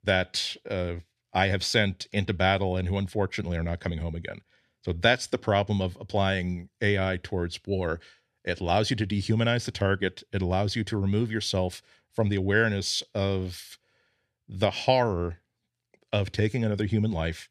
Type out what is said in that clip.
that uh, I have sent into battle and who unfortunately are not coming home again. So that's the problem of applying AI towards war. It allows you to dehumanize the target. It allows you to remove yourself. From the awareness of the horror of taking another human life,